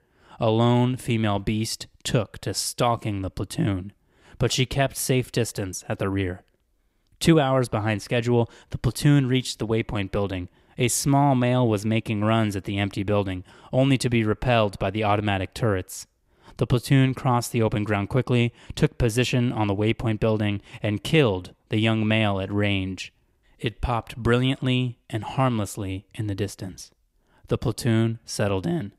A lone female beast took to stalking the platoon, but she kept safe distance at the rear. Two hours behind schedule, the platoon reached the waypoint building. A small male was making runs at the empty building, only to be repelled by the automatic turrets. The platoon crossed the open ground quickly, took position on the waypoint building, and killed the young male at range. It popped brilliantly and harmlessly in the distance. The platoon settled in.